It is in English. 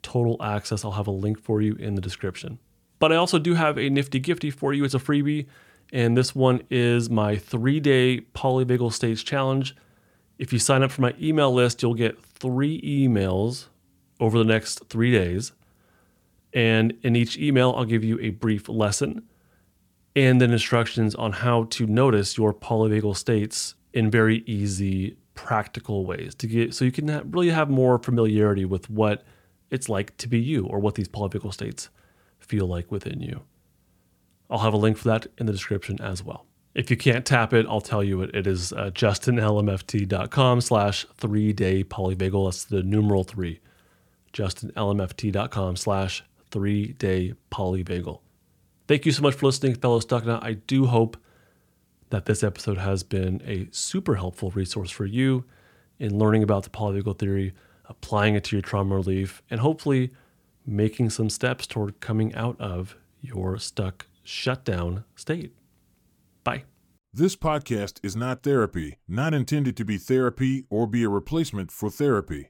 total access i'll have a link for you in the description but i also do have a nifty gifty for you it's a freebie and this one is my three day polyvagal states challenge. If you sign up for my email list, you'll get three emails over the next three days. And in each email, I'll give you a brief lesson and then instructions on how to notice your polyvagal states in very easy, practical ways to get, so you can have, really have more familiarity with what it's like to be you or what these polyvagal states feel like within you. I'll have a link for that in the description as well. If you can't tap it, I'll tell you what it. it is uh, JustinLMFT.com slash three day polyvagal. That's the numeral three. JustinLMFT.com slash three day Thank you so much for listening, fellow Stuckna. I do hope that this episode has been a super helpful resource for you in learning about the polyvagal theory, applying it to your trauma relief, and hopefully making some steps toward coming out of your stuck. Shut down state. Bye. This podcast is not therapy, not intended to be therapy or be a replacement for therapy.